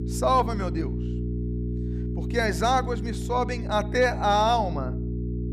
salva-me, meu oh Deus, porque as águas me sobem até a alma,